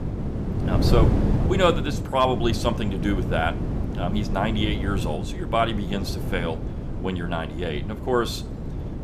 um, so we know that there's probably something to do with that um, he's 98 years old so your body begins to fail when you're 98 and of course